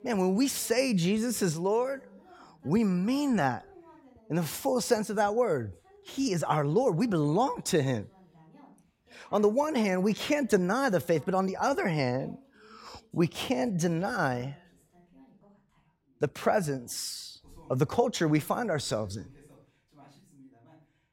Man, when we say Jesus is Lord, we mean that in the full sense of that word. He is our Lord, we belong to Him. On the one hand, we can't deny the faith, but on the other hand, we can't deny the presence of the culture we find ourselves in.